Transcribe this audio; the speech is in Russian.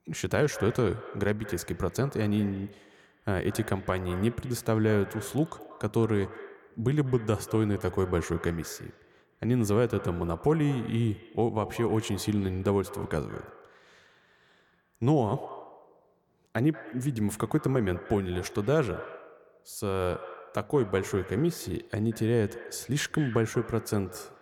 считают, что это грабительский процент, и они эти компании не предоставляют услуг, которые были бы достойны такой большой комиссии. Они называют это монополией и вообще очень сильно недовольство выказывают. Но они, видимо, в какой-то момент поняли, что даже с такой большой комиссии они теряют слишком большой процент